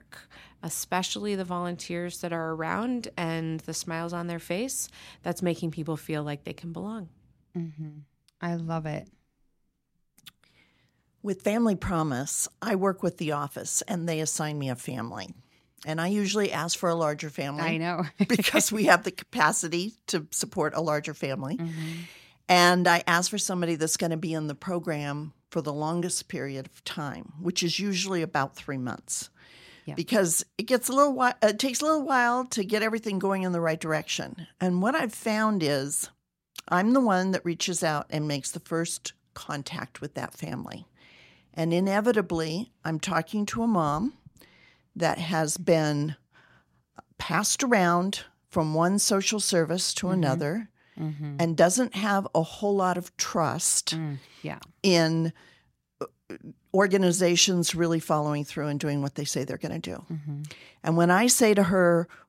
especially the volunteers that are around and the smiles on their face, that's making people feel like they can belong. Mm-hmm. I love it. With Family Promise, I work with the office and they assign me a family and i usually ask for a larger family i know because we have the capacity to support a larger family mm-hmm. and i ask for somebody that's going to be in the program for the longest period of time which is usually about 3 months yeah. because it gets a little while, it takes a little while to get everything going in the right direction and what i've found is i'm the one that reaches out and makes the first contact with that family and inevitably i'm talking to a mom that has been passed around from one social service to mm-hmm. another mm-hmm. and doesn't have a whole lot of trust mm, yeah. in organizations really following through and doing what they say they're gonna do. Mm-hmm. And when I say to her,